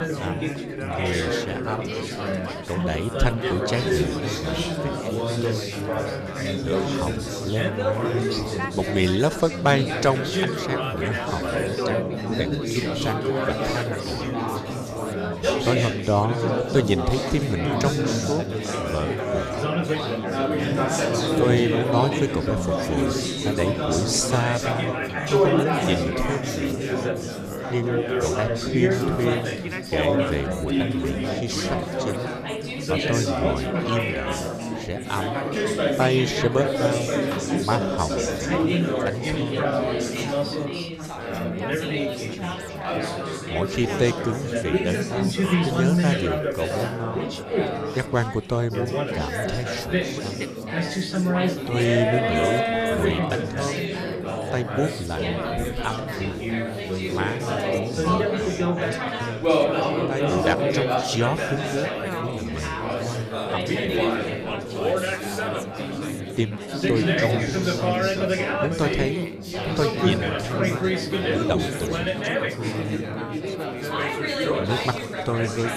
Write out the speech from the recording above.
ấm, người sẽ ấm. Cậu đẩy thanh của trái rìa ra ngoài về phía tôi. Lửa hồng lên má. Một mì lấp phất bay trong ánh sáng nửa hồng nửa trắng của đèn chip trắng và than cời. Tối hôm đó, tôi nhìn thấy tim mình trong suốt, vỡ vụn. Tôi muốn nói với cậu bé phục vụ, hãy đẩy củi xa ra, tôi không muốn nhìn thêm nữa. Nhưng cậu đang huyên thuyên kể về mùi bánh mì khi sắp chín, bảo tôi ngồi im đợi, sẽ ấm, tay sẽ bớt đau, má hồng lửa bánh thơm giòn. Mỗi khi tê cứng vì đớn đau, tôi nhớ ra điều cậu bé nói. Giác quan của tôi muốn cảm thấy sự sống. Tôi muốn ngửi mùi bánh thơm, tay buốt lạnh muốn ấm lại, má muốn lửa hồng vuốt ve, tay ù đặt trong gió cứng buốt muốn mềm ra ấm lại. Tim tôi trong suốt. Muốn tôi thấy, muốn tôi nhìn thấy nó cử động từng chút. Nước mắt tôi rơi